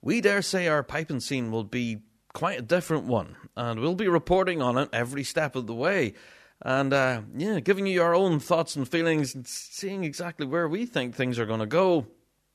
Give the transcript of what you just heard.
We dare say our piping scene will be quite a different one, and we'll be reporting on it every step of the way, and uh, yeah, giving you our own thoughts and feelings and seeing exactly where we think things are going to go.